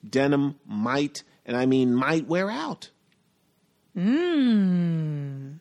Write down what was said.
denim might—and I mean—might wear out. Mmm.